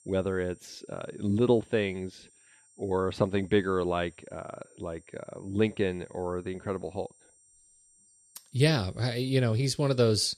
whether it's uh, little things or something bigger like uh, like uh, Lincoln or the Incredible Hulk. Yeah, I, you know, he's one of those.